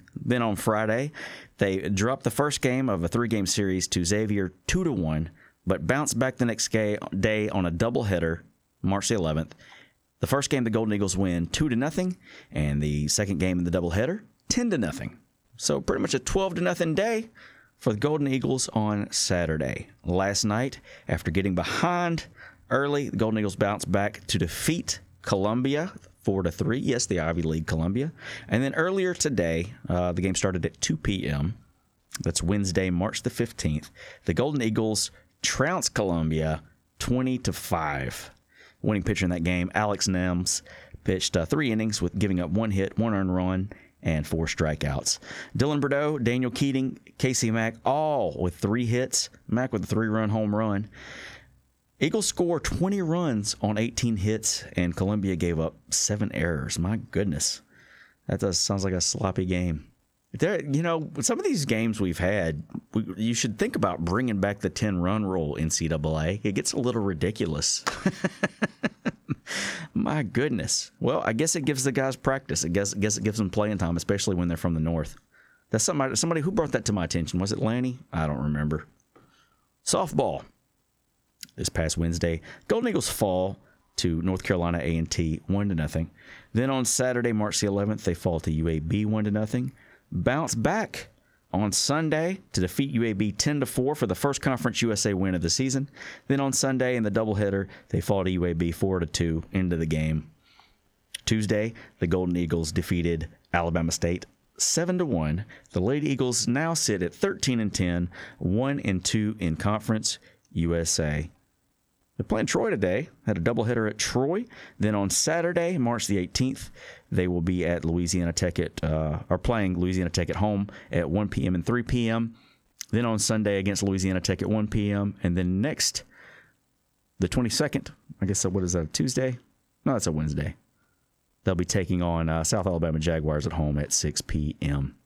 Then on Friday, they dropped the first game of a three-game series to Xavier two to one, but bounced back the next day on a doubleheader, March the eleventh. The first game the Golden Eagles win two to nothing, and the second game in the doubleheader ten to nothing. So pretty much a twelve to nothing day for the Golden Eagles on Saturday. Last night, after getting behind early, the Golden Eagles bounced back to defeat Columbia. 4 to 3. Yes, the Ivy League Columbia. And then earlier today, uh, the game started at 2 p.m. That's Wednesday, March the 15th. The Golden Eagles trounced Columbia 20 to 5. Winning pitcher in that game, Alex Nems, pitched uh, three innings with giving up one hit, one earned run, and four strikeouts. Dylan Bordeaux, Daniel Keating, Casey Mack, all with three hits. Mack with a three run home run. Eagles score 20 runs on 18 hits and Columbia gave up seven errors. My goodness. That does, sounds like a sloppy game. There, you know, some of these games we've had, we, you should think about bringing back the 10 run rule in CAA. It gets a little ridiculous. my goodness. Well, I guess it gives the guys practice. I guess, I guess it gives them playing time, especially when they're from the North. That's I, Somebody who brought that to my attention was it Lanny? I don't remember. Softball. This past Wednesday, Golden Eagles fall to North Carolina A&T one 0 Then on Saturday, March the 11th, they fall to UAB one 0 Bounce back on Sunday to defeat UAB 10 four for the first Conference USA win of the season. Then on Sunday in the doubleheader, they fall to UAB four to two into the game. Tuesday, the Golden Eagles defeated Alabama State seven one. The late Eagles now sit at 13 and 10, one and two in Conference USA. They're playing Troy today, had a doubleheader at Troy. Then on Saturday, March the 18th, they will be at Louisiana Tech at uh, – are playing Louisiana Tech at home at 1 p.m. and 3 p.m. Then on Sunday against Louisiana Tech at 1 p.m. And then next, the 22nd, I guess – what is that, Tuesday? No, that's a Wednesday. They'll be taking on uh, South Alabama Jaguars at home at 6 p.m.